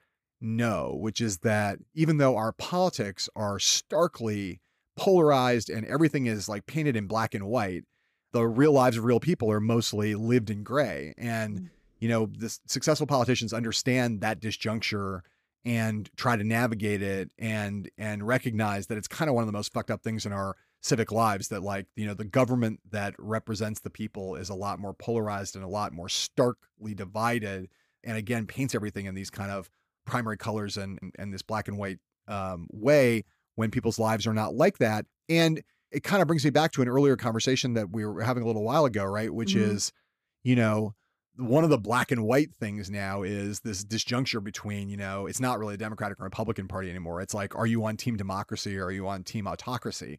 no which is that even though our politics are starkly polarized and everything is like painted in black and white the real lives of real people are mostly lived in gray and mm-hmm. you know the successful politicians understand that disjuncture and try to navigate it and and recognize that it's kind of one of the most fucked up things in our civic lives that like you know the government that represents the people is a lot more polarized and a lot more starkly divided and again paints everything in these kind of primary colors and and this black and white um, way when people's lives are not like that. And it kind of brings me back to an earlier conversation that we were having a little while ago, right, which mm-hmm. is, you know one of the black and white things now is this disjuncture between, you know, it's not really a Democratic or Republican party anymore. It's like, are you on team democracy or are you on team autocracy?